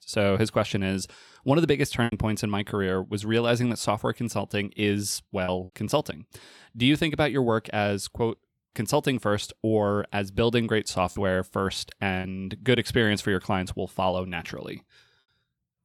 So his question is, one of the biggest turning points in my career was realizing that software consulting is, well, consulting. Do you think about your work as, quote, consulting first or as building great software first and good experience for your clients will follow naturally?